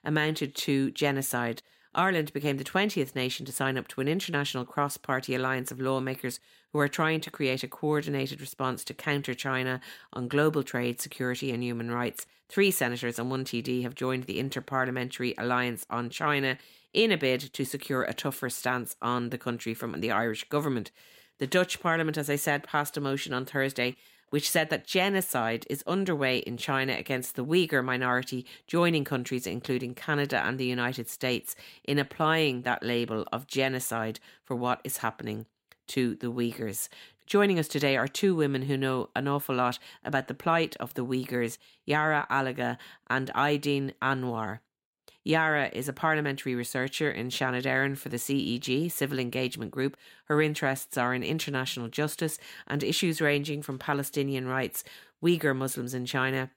amounted to genocide. Ireland became the 20th nation to sign up to an international cross party alliance of lawmakers who are trying to create a coordinated response to counter China on global trade, security, and human rights. Three senators and one TD have joined the Inter Parliamentary Alliance on China in a bid to secure a tougher stance on the country from the Irish government. The Dutch Parliament, as I said, passed a motion on Thursday. Which said that genocide is underway in China against the Uyghur minority. Joining countries, including Canada and the United States, in applying that label of genocide for what is happening to the Uyghurs. Joining us today are two women who know an awful lot about the plight of the Uyghurs: Yara Alaga and Aideen Anwar. Yara is a parliamentary researcher in Shanadaran for the CEG, Civil Engagement Group. Her interests are in international justice and issues ranging from Palestinian rights, Uyghur Muslims in China